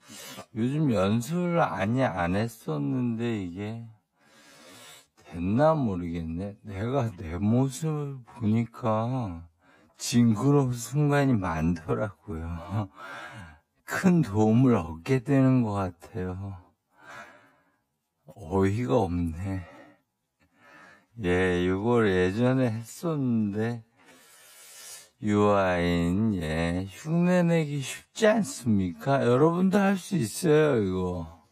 좀, 요즘 연습을 아니 안 했었는데 이게 됐나 모르겠네. 내가 내 모습을 보니까 징그러운 순간이 많더라고요. 큰 도움을 얻게 되는 것 같아요. 어이가 없네. 예, 이걸 예전에 했었는데 유아인 예 흉내내기 쉽지 않습니까? 여러분도 할수 있어요, 이거